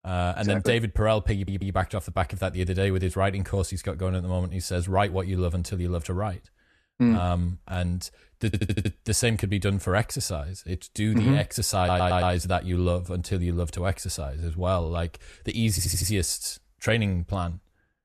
and exactly. then David Perell piggybacked off the back of that the other day with his writing course he's got going at the moment. He says, write what you love until you love to write. Mm. Um and the the same could be done for exercise. It's do the mm-hmm. exercise that you love until you love to exercise as well like the easiest training plan